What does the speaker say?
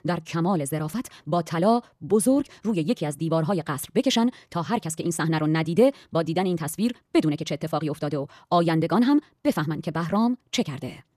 در کمال زرافت با طلا بزرگ روی یکی از دیوارهای قصر بکشن تا هر کس که این صحنه رو ندیده با دیدن این تصویر بدونه که چه اتفاقی افتاده و آیندگان هم بفهمن که بهرام چه کرده